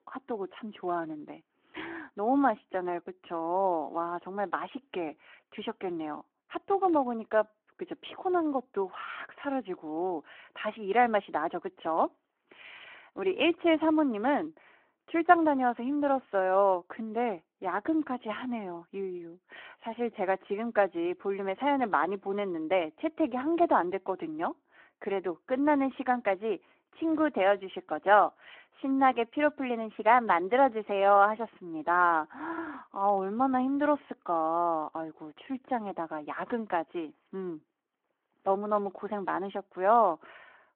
핫도그 참 좋아하는데. 너무 맛있잖아요, 그쵸? 와, 정말 맛있게 드셨겠네요. 핫도그 먹으니까 그렇죠 피곤한 것도 확 사라지고 다시 일할 맛이 나죠 그렇죠 우리 일칠 사모님은 출장 다녀와서 힘들었어요 근데 야근까지 하네요 유유 사실 제가 지금까지 볼륨의 사연을 많이 보냈는데 채택이 한 개도 안 됐거든요 그래도 끝나는 시간까지. 친구 되어 주실 거죠. 신나게 피로 풀리는 시간 만들어 주세요. 하셨습니다. 아 얼마나 힘들었을까. 아이고 출장에다가 야근까지. 음 너무 너무 고생 많으셨고요.